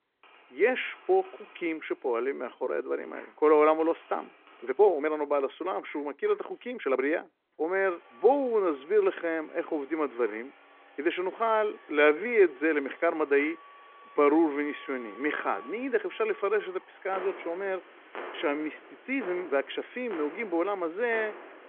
יש פה חוקים שפועלים מאחורי הדברים האלה. כל העולם הוא לא סתם. ופה אומר לנו בעל הסולם שהוא מכיר את החוקים של הבריאה. הוא אומר, בואו נסביר לכם איך עובדים הדברים, כדי שנוכל להביא את זה למחקר מדעי ברור וניסיוני. מחד, מאידך אפשר לפרש את הפסקה הזאת שאומר שהמיסטיציזם והכשפים נהוגים בעולם הזה,